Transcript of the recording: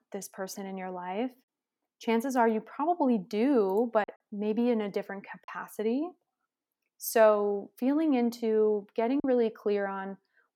this person in your life? Chances are you probably do, but maybe in a different capacity. So, feeling into getting really clear on